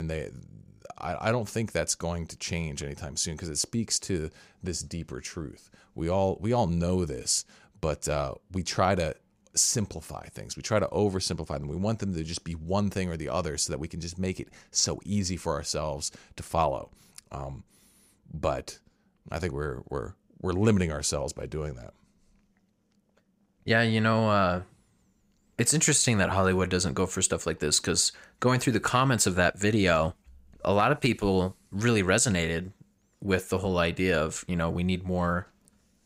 they, I, I don't think that's going to change anytime soon because it speaks to this deeper truth. We all, we all know this, but uh, we try to simplify things. We try to oversimplify them. We want them to just be one thing or the other so that we can just make it so easy for ourselves to follow. Um, but I think we're, we're, we're limiting ourselves by doing that. Yeah. You know, uh, it's interesting that Hollywood doesn't go for stuff like this cuz going through the comments of that video a lot of people really resonated with the whole idea of, you know, we need more